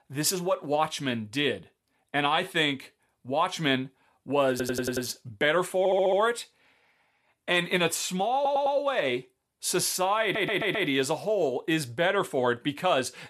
this is what Watchmen did, and I think. Watchmen was better for it, and in a small way, society as a whole is better for it because